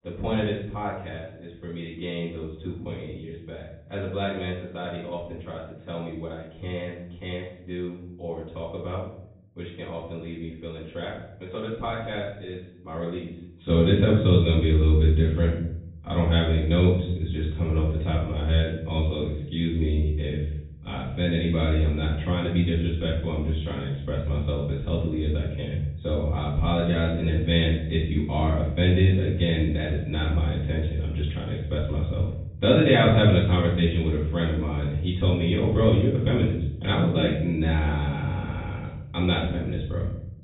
The point of this podcast is for me to gain those 2.8 years back. As a black man, society often tries to tell me what I can, can't do, or talk about. Which can often leave me feeling trapped. And so, this podcast is my release. So, this episode is going to be a little bit different. I don't have any notes, it's just coming off the top of my head. Also, excuse me if I offend anybody. I'm not trying to be disrespectful, I'm just trying to express myself as healthily as I can. So, I apologize in advance if you are offended. Again, that is not my intention. I'm just trying to express myself. The other day, I was having a conversation with a friend of mine, and he told me, Yo, bro, you're a feminist. And I was like, Nah, I'm not a feminist, bro.